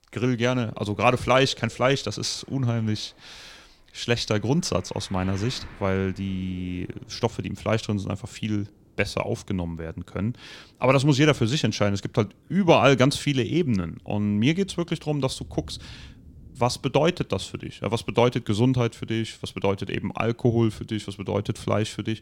grill gerne. Also, gerade Fleisch, kein Fleisch, das ist unheimlich schlechter Grundsatz aus meiner Sicht, weil die Stoffe, die im Fleisch drin sind, einfach viel besser aufgenommen werden können. Aber das muss jeder für sich entscheiden. Es gibt halt überall ganz viele Ebenen. Und mir geht es wirklich darum, dass du guckst, was bedeutet das für dich? Was bedeutet Gesundheit für dich? Was bedeutet eben Alkohol für dich? Was bedeutet Fleisch für dich?